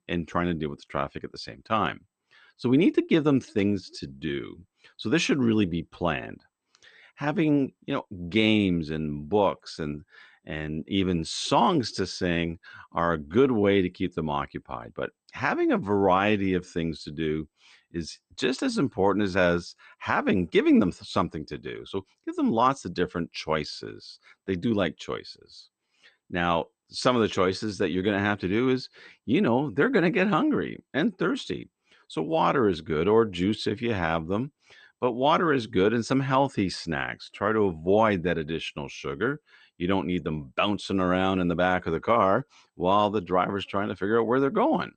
and trying to deal with the traffic at the same time. So we need to give them things to do. So this should really be planned. Having, you know, games and books and and even songs to sing are a good way to keep them occupied, but having a variety of things to do is just as important as having giving them th- something to do so give them lots of different choices they do like choices now some of the choices that you're going to have to do is you know they're going to get hungry and thirsty so water is good or juice if you have them but water is good and some healthy snacks try to avoid that additional sugar you don't need them bouncing around in the back of the car while the driver's trying to figure out where they're going